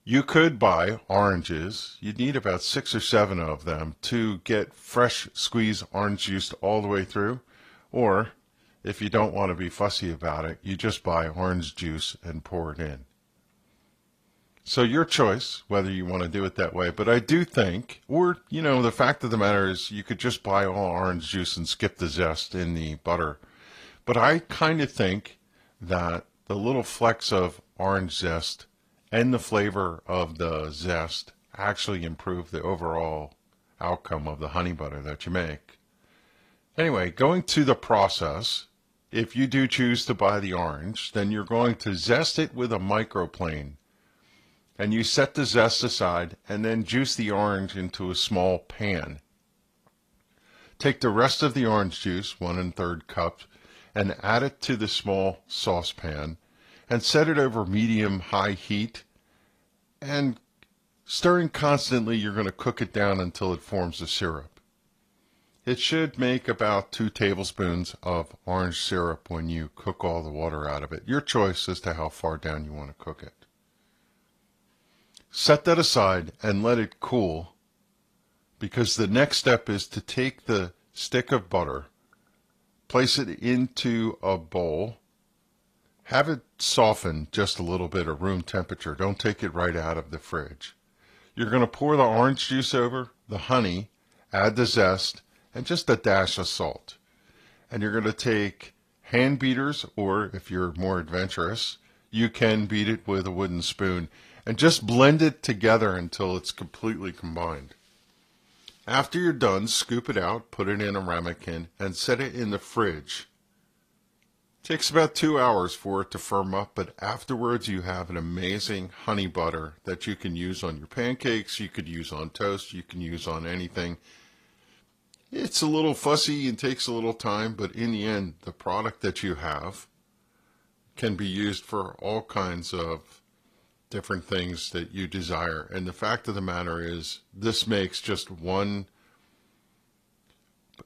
You could buy oranges. You'd need about six or seven of them to get fresh squeeze orange juice all the way through. or if you don't want to be fussy about it, you just buy orange juice and pour it in. So your choice, whether you want to do it that way, but I do think, or you know, the fact of the matter is you could just buy all orange juice and skip the zest in the butter. But I kind of think that the little flecks of orange zest, and the flavor of the zest actually improve the overall outcome of the honey butter that you make. Anyway, going to the process, if you do choose to buy the orange, then you're going to zest it with a microplane. And you set the zest aside and then juice the orange into a small pan. Take the rest of the orange juice, one and third cup, and add it to the small saucepan. And set it over medium high heat. And stirring constantly, you're going to cook it down until it forms a syrup. It should make about two tablespoons of orange syrup when you cook all the water out of it. Your choice as to how far down you want to cook it. Set that aside and let it cool because the next step is to take the stick of butter, place it into a bowl. Have it soften just a little bit at room temperature. Don't take it right out of the fridge. You're gonna pour the orange juice over, the honey, add the zest, and just a dash of salt. And you're gonna take hand beaters, or if you're more adventurous, you can beat it with a wooden spoon and just blend it together until it's completely combined. After you're done, scoop it out, put it in a ramekin, and set it in the fridge. Takes about two hours for it to firm up, but afterwards you have an amazing honey butter that you can use on your pancakes, you could use on toast, you can use on anything. It's a little fussy and takes a little time, but in the end, the product that you have can be used for all kinds of different things that you desire. And the fact of the matter is, this makes just one,